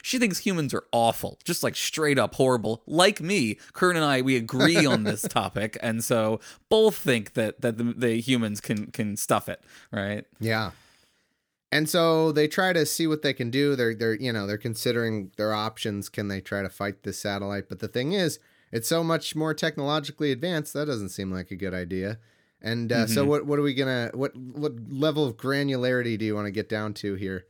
She thinks humans are awful, just like straight up horrible. Like me, Kern and I, we agree on this topic, and so both think that that the, the humans can can stuff it, right? Yeah, and so they try to see what they can do. They're they're you know they're considering their options. Can they try to fight this satellite? But the thing is, it's so much more technologically advanced. That doesn't seem like a good idea. And uh, mm-hmm. so, what, what are we gonna what what level of granularity do you want to get down to here?